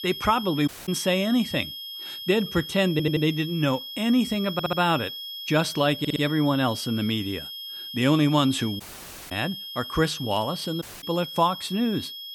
they probably wouldn't say anything. They'd pretend they didn't know anything about it, just like everyone else in the media. The only ones who mad are Chris Wallace and the people at Fox News,